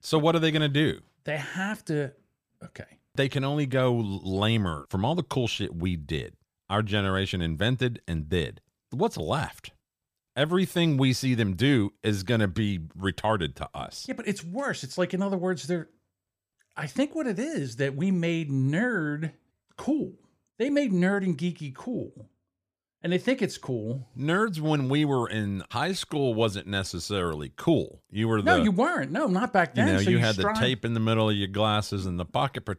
So, what are they going to do? They have to. Okay. They can only go lamer from all the cool shit we did, our generation invented and did. What's left? Everything we see them do is going to be retarded to us. Yeah, but it's worse. It's like, in other words, they're. I think what it is that we made nerd cool, they made nerd and geeky cool. And they think it's cool. Nerds, when we were in high school, wasn't necessarily cool. You were the, no, you weren't. No, not back then. you, know, so you had str- the tape in the middle of your glasses and the pocket